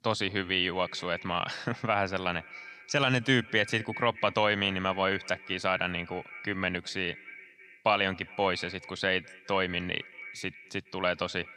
tosi hyviä juoksuja. Mä oon, vähän sellainen, sellainen tyyppi, että sit kun kroppa toimii, niin mä voin yhtäkkiä saada niin kymmenyksiä paljonkin pois ja sit kun se ei toimi, niin sit, sit tulee tosi